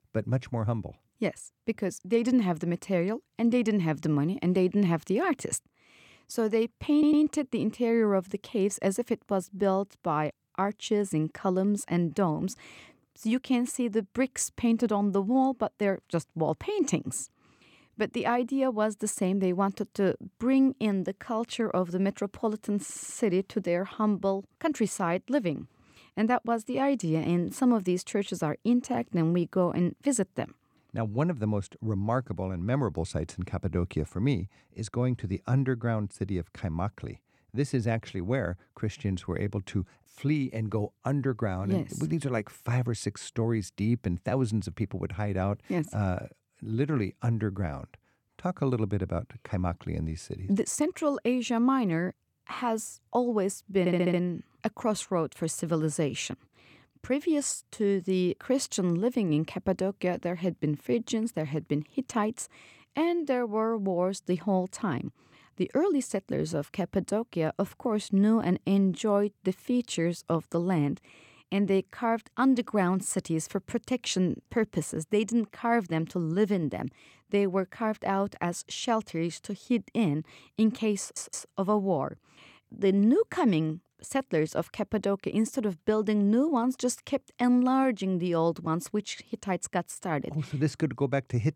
but much more humble. Yes, because they didn't have the material, and they didn't have the money, and they didn't have the artist. So they painted the interior of the caves as if it was built by arches and columns and domes. So you can see the bricks painted on the wall, but they're just wall paintings. But the idea was the same. They wanted to bring in the culture of the metropolitan city to their humble countryside living. And that was the idea. And some of these churches are intact and we go and visit them. Now one of the most remarkable and memorable sites in Cappadocia for me is going to the underground city of Kaimakli. This is actually where Christians were able to flee and go underground. Yes. And these are like five or six stories deep, and thousands of people would hide out yes. uh, literally underground. Talk a little bit about Kaimakli in these cities. The Central Asia Minor has always been a crossroad for civilization. Previous to the Christian living in Cappadocia, there had been Phrygians, there had been Hittites, and there were wars the whole time. The early settlers of Cappadocia, of course, knew and enjoyed the features of the land, and they carved underground cities for protection purposes. They didn't carve them to live in them, they were carved out as shelters to hide in in case of a war. The new coming Settlers of Cappadocia, instead of building new ones, just kept enlarging the old ones, which Hittites got started. Oh, so this could go back to